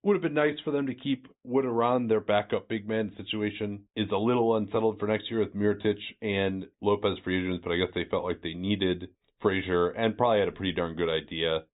Would have been nice for them to keep. What around their backup big man situation is a little unsettled for next year with Miritich and Lopez free agents, but I guess they felt like they needed frazier and probably had a pretty darn good idea